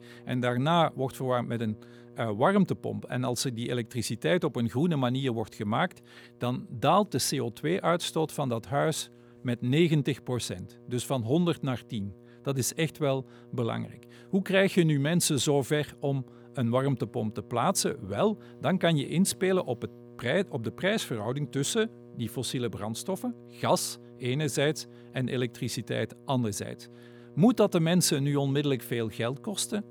en daarna wordt verwarmd met een uh, warmtepomp. En als die elektriciteit op een groene manier wordt gemaakt, dan daalt de CO2-uitstoot van dat huis met 90 procent. Dus van 100 naar 10. Dat is echt wel belangrijk. Hoe krijg je nu mensen zover om een warmtepomp te plaatsen? Wel, dan kan je inspelen op, het, op de prijsverhouding tussen die fossiele brandstoffen, gas. Enerzijds en elektriciteit anderzijds. Moet dat de mensen nu onmiddellijk veel geld kosten?